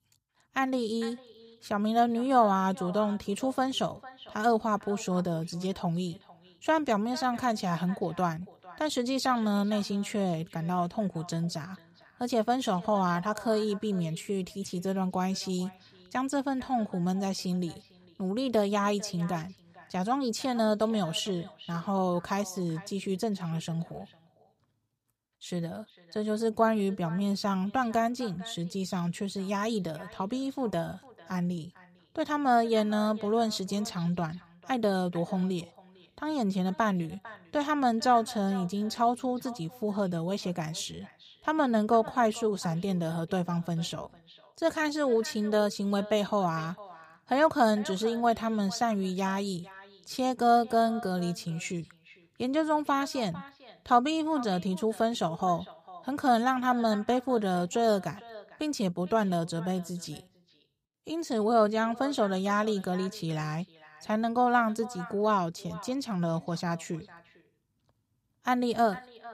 案例一：小明的女友啊，主动提出分手，他二话不说的直接同意。虽然表面上看起来很果断，但实际上呢，内心却感到痛苦挣扎。而且分手后啊，他刻意避免去提起这段关系，将这份痛苦闷在心里，努力的压抑情感，假装一切呢都没有事，然后开始继续正常的生活。是的。这就是关于表面上断干净，实际上却是压抑的逃避依附的案例。对他们而言呢，不论时间长短，爱得多轰烈，当眼前的伴侣对他们造成已经超出自己负荷的威胁感时，他们能够快速闪电的和对方分手。这看似无情的行为背后啊，很有可能只是因为他们善于压抑、切割跟隔离情绪。研究中发现，逃避依附者提出分手后。很可能让他们背负着罪恶感，并且不断的责备自己。因此，唯有将分手的压力隔离起来，才能够让自己孤傲且坚强的活下去。案例二